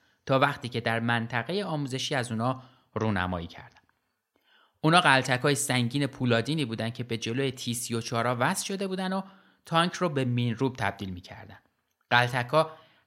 تا وقتی که در منطقه آموزشی از اونا رونمایی کرد اونا قلتک های سنگین پولادینی بودند که به جلوی تیسی سی و چارا وست شده بودند و تانک رو به مین روب تبدیل می کردن. قلتک ها